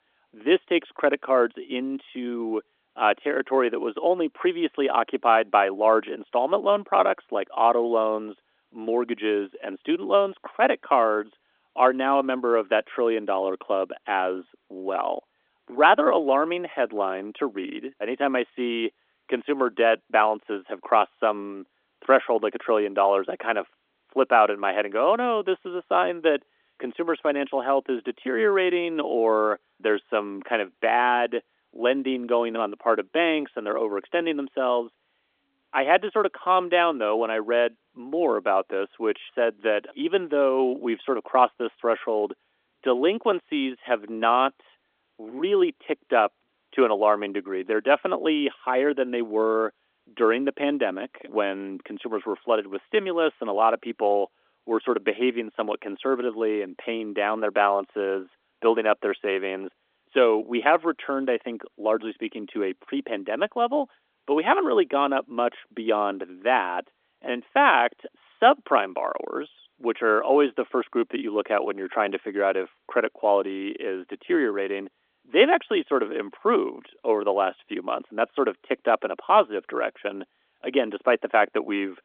this takes credit cards into a territory that was only previously occupied by large installment loan products like auto loans mortgages and student loans credit cards are now a member of that trillion dollar club as well rather alarming headline to read anytime i see consumer debt balances have crossed some threshold like a trillion dollars i kind of flip out in my head and go oh no this is a sign that Consumers' financial health is deteriorating, or there's some kind of bad lending going on the part of banks and they're overextending themselves. I had to sort of calm down though when I read more about this, which said that even though we've sort of crossed this threshold, delinquencies have not really ticked up to an alarming degree. They're definitely higher than they were during the pandemic when consumers were flooded with stimulus and a lot of people were sort of behaving somewhat conservatively and paying down their balances, building up their savings. So, we have returned, I think largely speaking to a pre-pandemic level, but we haven't really gone up much beyond that. And in fact, subprime borrowers, which are always the first group that you look at when you're trying to figure out if credit quality is deteriorating, they've actually sort of improved over the last few months and that's sort of ticked up in a positive direction. Again, despite the fact that we've